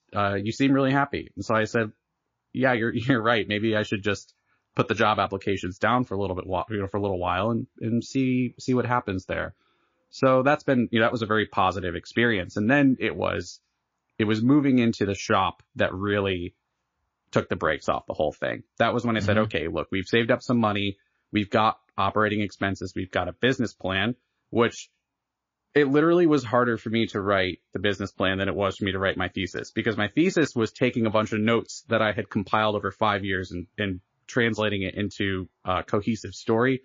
uh, you seem really happy and so i said yeah, you're you're right. Maybe I should just put the job applications down for a little bit while you know for a little while and and see see what happens there. So that's been you know, that was a very positive experience. And then it was it was moving into the shop that really took the brakes off the whole thing. That was when I said, mm-hmm. Okay, look, we've saved up some money, we've got operating expenses, we've got a business plan, which it literally was harder for me to write the business plan than it was for me to write my thesis because my thesis was taking a bunch of notes that i had compiled over five years and, and translating it into a cohesive story